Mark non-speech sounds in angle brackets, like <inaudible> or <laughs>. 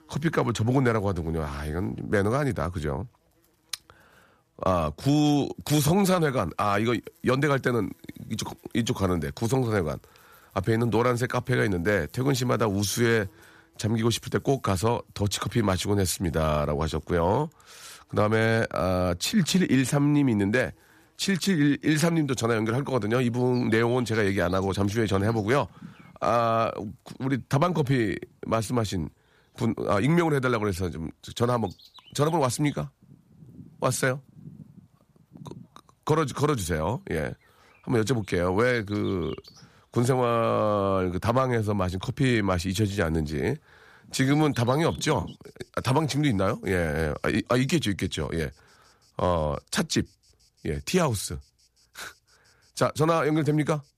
커피 값을 저보고 내라고 하더군요. 아, 이건 매너가 아니다. 그죠? 아, 구, 구성산회관. 아, 이거 연대 갈 때는 이쪽, 이쪽 가는데 구성산회관. 앞에 있는 노란색 카페가 있는데 퇴근시마다 우수에 잠기고 싶을 때꼭 가서 더치커피 마시곤 했습니다. 라고 하셨고요. 그 다음에, 아, 7713님이 있는데 7칠1 3님도 전화 연결할 거거든요. 이분 내용은 제가 얘기 안 하고 잠시 후에 전화해 보고요. 아 우리 다방 커피 말씀하신 분 아, 익명을 해달라고 그래서 좀 전화 한번 전화번호 왔습니까? 왔어요. 걸어 걸어주세요. 예, 한번 여쭤볼게요. 왜그 군생활 그 다방에서 마신 커피 맛이 잊혀지지 않는지. 지금은 다방이 없죠? 다방 지도 있나요? 예, 예, 아 있겠죠, 있겠죠. 예, 어 찻집. 예, 티하우스. <laughs> 자, 전화 연결됩니까?